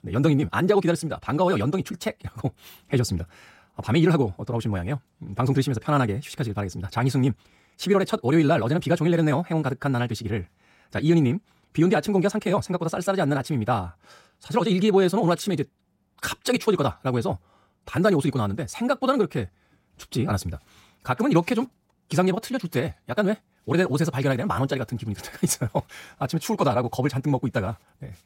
네, 연덩이님 안 자고 기다렸습니다. 반가워요 연덩이 출첵이라고 해 주셨습니다. 아, 밤에 일을 하고 돌아오신 모양이에요. 음, 방송 들으시면서 편안하게 휴식하시길 바라겠습니다. 장희숙님 11월의 첫 월요일 날, 어제는 비가 종일 내렸네요. 행운 가득한 나날 되시기를. 자, 이은희님. 비온뒤 아침 공기가 상쾌해요. 생각보다 쌀쌀하지 않는 아침입니다. 사실 어제 일기예보에서는 오늘 아침에 이제 갑자기 추워질 거다라고 해서 단단히 옷을 입고 나왔는데 생각보다는 그렇게 춥지 않았습니다. 가끔은 이렇게 좀 기상예보가 틀려줄 때 약간 왜 오래된 옷에서 발견하게 되는 만원짜리 같은 기분이 들 때가 있어요. 아침에 추울 거다라고 겁을 잔뜩 먹고 있다가 네.